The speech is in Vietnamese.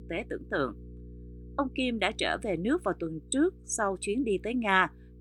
tế tưởng tượng. Ông Kim đã trở về nước vào tuần trước sau chuyến đi tới Nga,